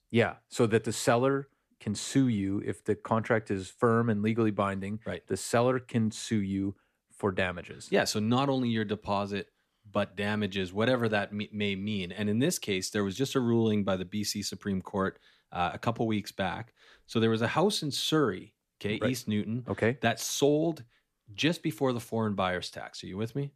yeah so that the seller can sue you if the contract is firm and legally binding right the seller can sue you for damages yeah so not only your deposit but damages whatever that may mean and in this case there was just a ruling by the bc supreme court uh, a couple weeks back so there was a house in surrey Okay, right. East Newton. Okay. That sold just before the foreign buyers' tax. Are you with me?